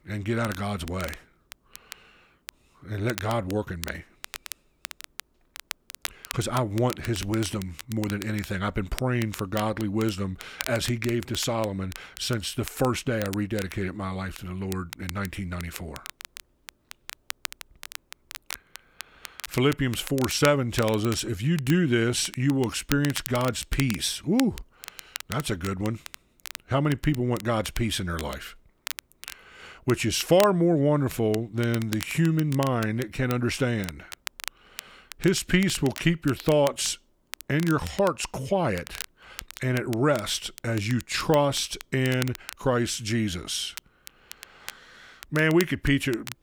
and get out of God's way. And let God work in me. Because I want his wisdom more than anything. I've been praying for godly wisdom as he gave to Solomon since the first day I rededicated my life to the Lord in 1994. Philippians 4:7 tells us, "If you do this, you will experience God's peace." Woo, that's a good one. How many people want God's peace in their life? Which is far more wonderful than the human mind can understand his peace will keep your thoughts and your hearts quiet and at rest as you trust in christ jesus. man we could